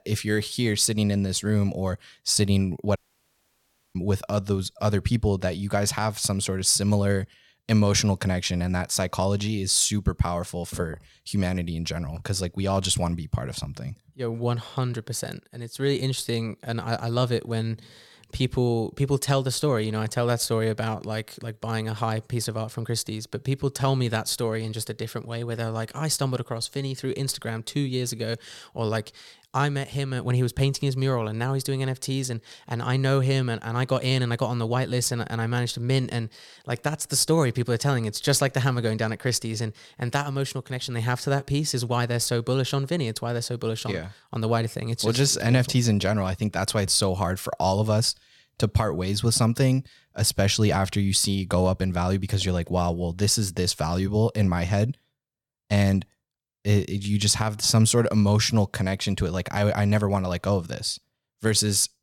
if you're here sitting in this room or sitting whatever room with those other people, that you guys have some sort of similar. Emotional connection and that psychology is super powerful for humanity in general because like we all just want to be part of something. Yeah, one hundred percent. And it's really interesting, and I, I love it when people people tell the story. You know, I tell that story about like like buying a high piece of art from Christie's, but people tell me that story in just a different way, where they're like, I stumbled across Finny through Instagram two years ago, or like. I met him when he was painting his mural, and now he's doing NFTs, and and I know him, and, and I got in, and I got on the whitelist, and and I managed to mint, and like that's the story people are telling. It's just like the hammer going down at Christie's, and and that emotional connection they have to that piece is why they're so bullish on Vinny. It's why they're so bullish on yeah. on the wider thing. It's well, just, just it's NFTs in general. I think that's why it's so hard for all of us to part ways with something, especially after you see go up in value, because you're like, wow, well this is this valuable in my head, and. It, it, you just have some sort of emotional connection to it like i i never want to let go of this versus